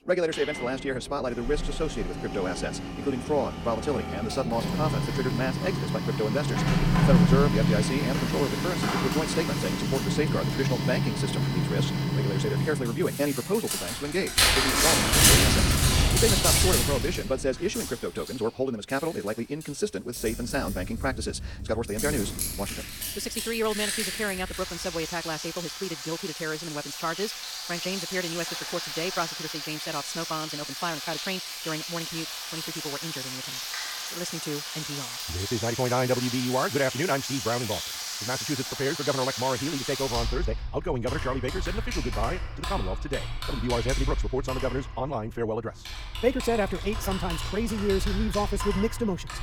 Regulators say events of the last year have spotlighted the risks associated with crypto assets, including fraud, volatility, and the sudden loss of confidence that triggers mass exodus by crypto investors. The Federal Reserve, the FDIC, and the controller of the currency issued a joint statement saying it's important to safeguard the traditional banking system from these risks. Regulators say they're carefully reviewing any proposal for banks to engage in activity involving crypto assets. The statement stops short of a prohibition but says issuing crypto tokens or holding them as capital is likely inconsistent with safe and sound banking practices. Scott Horsley, NPR News, Washington. The 63 year old man accused of carrying out the Brooklyn subway attack last April has pleaded guilty to terrorism and weapons charges. Frank James appeared in U.S. District Court today. Prosecutors say James set off smoke bombs and opened fire on a crowded train during morning commute. 23 people were injured in the attack. You're listening to. NPR. This is 90.9 WBUR. Good afternoon. I'm Steve Brown in Boston. As Massachusetts prepares for Governor elect Mara Healey to take over on Thursday, outgoing Governor Charlie Baker said an official goodbye to the commonwealth today. WBUR's Anthony Brooks reports on the governor's online farewell address. Baker said after eight sometimes crazy years, he leaves office with mixed emotions.